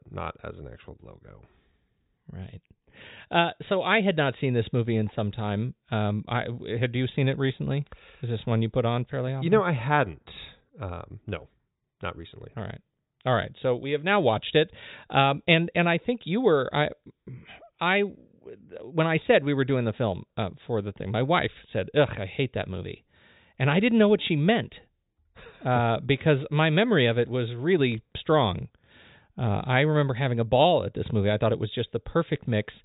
not as an actual logo. Right. Uh, so I had not seen this movie in some time. Um, I, had you seen it recently? Is this one you put on fairly often? You know, I hadn't. Um, no, not recently. All right. All right. So we have now watched it, um, and and I think you were I I when I said we were doing the film uh, for the thing, my wife said, "Ugh, I hate that movie," and I didn't know what she meant. uh, because my memory of it was really strong, uh, I remember having a ball at this movie. I thought it was just the perfect mix